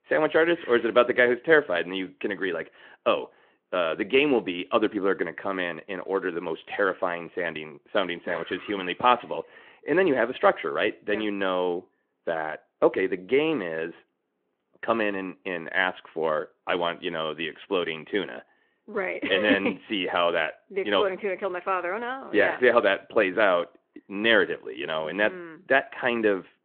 sandwich artist or is it about the guy who's terrified and you can agree like oh uh, the game will be other people are going to come in and order the most terrifying sounding sounding sandwiches humanly possible and then you have a structure right then yeah. you know that okay the game is come in and, and ask for i want you know the exploding tuna right and then see how that the exploding you know, tuna killed my father oh no yeah, yeah. see how that plays out Narratively, you know, and that mm. that kind of